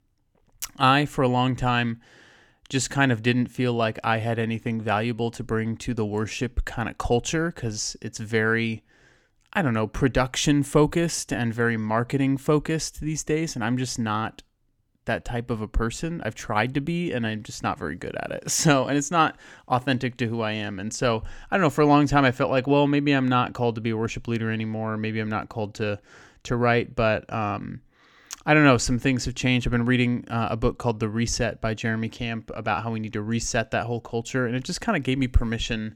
i for a long time just kind of didn't feel like i had anything valuable to bring to the worship kind of culture because it's very i don't know production focused and very marketing focused these days and i'm just not that type of a person i've tried to be and i'm just not very good at it so and it's not authentic to who i am and so i don't know for a long time i felt like well maybe i'm not called to be a worship leader anymore maybe i'm not called to to write but um I don't know, some things have changed. I've been reading uh, a book called The Reset by Jeremy Camp about how we need to reset that whole culture. And it just kind of gave me permission,